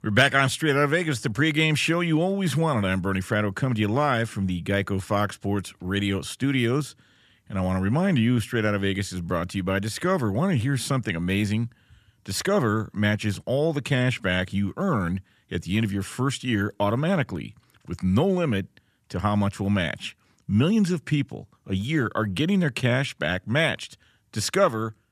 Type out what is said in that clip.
We're back on Straight Out of Vegas, the pregame show you always wanted. I'm Bernie Fratto coming to you live from the Geico Fox Sports radio studios. And I want to remind you, Straight Out of Vegas is brought to you by Discover. Want to hear something amazing? Discover matches all the cash back you earn at the end of your first year automatically, with no limit to how much will match. Millions of people a year are getting their cash back matched. Discover,